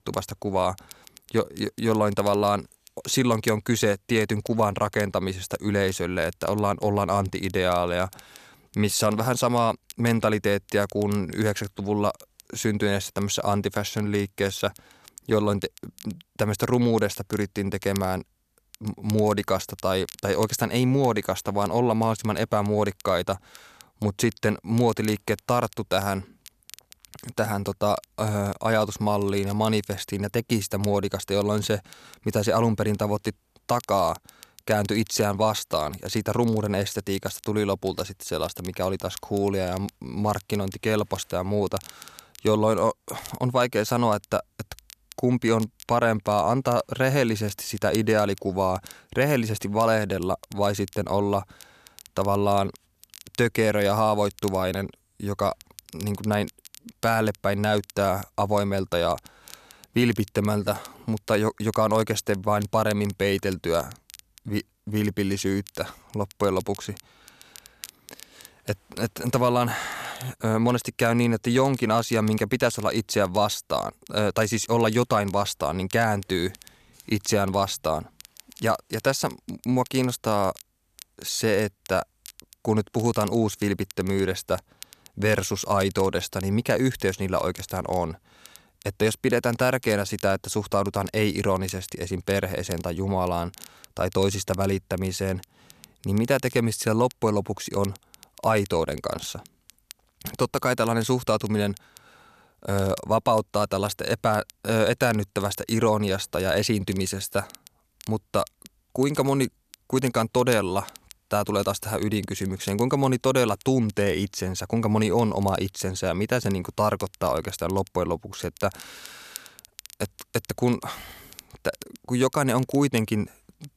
kuvaa, jo, jo, jolloin tavallaan silloinkin on kyse tietyn kuvan rakentamisesta yleisölle, että ollaan, ollaan anti-ideaaleja, missä on vähän samaa mentaliteettia kuin 90-luvulla syntyneessä tämmöisessä anti-fashion liikkeessä, jolloin tämmöistä rumuudesta pyrittiin tekemään muodikasta tai, tai oikeastaan ei muodikasta, vaan olla mahdollisimman epämuodikkaita, mutta sitten muotiliikkeet tarttu tähän, tähän tota, ö, ajatusmalliin ja manifestiin ja teki sitä muodikasta, jolloin se mitä se alun perin tavoitti takaa kääntyi itseään vastaan. Ja siitä rumuuden estetiikasta tuli lopulta sitten sellaista, mikä oli taas coolia ja markkinointikelpoista ja muuta, jolloin on vaikea sanoa, että, että Kumpi on parempaa antaa rehellisesti sitä ideaalikuvaa, rehellisesti valehdella vai sitten olla tavallaan tökerö ja haavoittuvainen, joka niin kuin näin päällepäin näyttää avoimelta ja vilpittömältä, mutta joka on oikeasti vain paremmin peiteltyä vi- vilpillisyyttä loppujen lopuksi. Et, et, tavallaan Monesti käy niin, että jonkin asian, minkä pitäisi olla itseään vastaan, tai siis olla jotain vastaan, niin kääntyy itseään vastaan. Ja, ja tässä mua kiinnostaa se, että kun nyt puhutaan uusvilpittömyydestä versus aitoudesta, niin mikä yhteys niillä oikeastaan on? Että jos pidetään tärkeänä sitä, että suhtaudutaan ei-ironisesti esim. perheeseen tai Jumalaan tai toisista välittämiseen, niin mitä tekemistä siellä loppujen lopuksi on aitouden kanssa? Totta kai tällainen suhtautuminen vapauttaa tällaista epä, etännyttävästä ironiasta ja esiintymisestä, mutta kuinka moni kuitenkaan todella, tämä tulee taas tähän ydinkysymykseen, kuinka moni todella tuntee itsensä, kuinka moni on oma itsensä ja mitä se niin tarkoittaa oikeastaan loppujen lopuksi, että, että, että, kun, että kun jokainen on kuitenkin